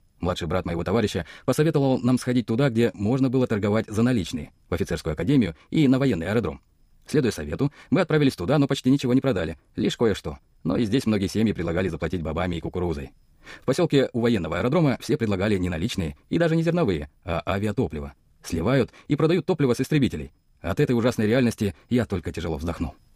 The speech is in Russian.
Младший брат моего товарища посоветовал нам сходить туда, где можно было торговать за наличные, в офицерскую академию и на военный аэродром. Следуя совету, мы отправились туда, но почти ничего не продали, лишь кое-что. Но и здесь многие семьи предлагали заплатить бобами и кукурузой. В поселке у военного аэродрома все предлагали не наличные и даже не зерновые, а авиатопливо. Сливают и продают топливо с истребителей. От этой ужасной реальности я только тяжело вздохнул.